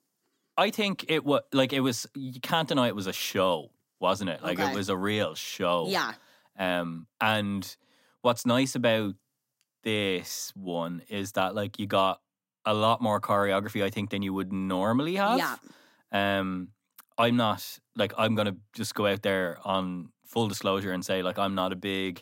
I think it was like it was you can't deny it was a show, wasn't it? Like okay. it was a real show. Yeah. Um and what's nice about this one is that like you got a lot more choreography, I think, than you would normally have. Yeah. Um i'm not like i'm going to just go out there on full disclosure and say like i'm not a big